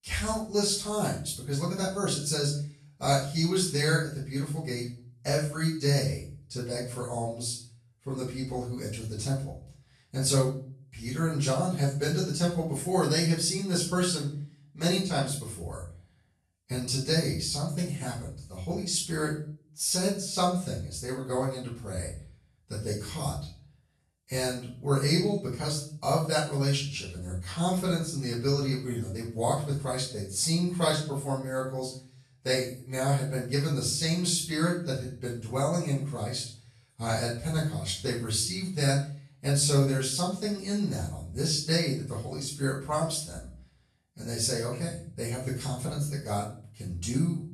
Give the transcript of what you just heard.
countless times because look at that verse. It says uh, he was there at the beautiful gate every day to beg for alms from the people who entered the temple, and so Peter and John have been to the temple before. They have seen this person many times before, and today something happened. The Holy Spirit said something as they were going in to pray, that they caught and were able because of that relationship and their confidence in the ability of you know, they walked with Christ, they'd seen Christ perform miracles, they now had been given the same spirit that had been dwelling in Christ uh, at Pentecost. They received that, and so there's something in that on this day that the Holy Spirit prompts them and they say, okay, they have the confidence that God can do